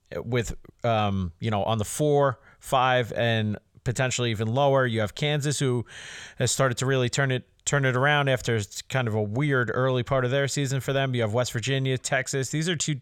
with um, you know on the four, five, and Potentially even lower. You have Kansas, who has started to really turn it turn it around after kind of a weird early part of their season for them. You have West Virginia, Texas. These are two.